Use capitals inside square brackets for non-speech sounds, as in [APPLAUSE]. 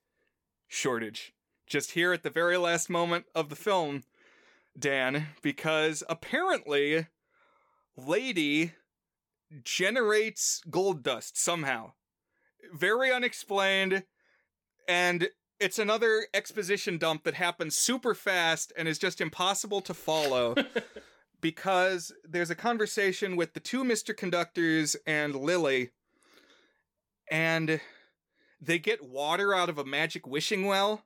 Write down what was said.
shortage. Just here at the very last moment of the film, Dan, because apparently Lady generates gold dust somehow. Very unexplained. And it's another exposition dump that happens super fast and is just impossible to follow [LAUGHS] because there's a conversation with the two Mr. Conductors and Lily. And they get water out of a magic wishing well,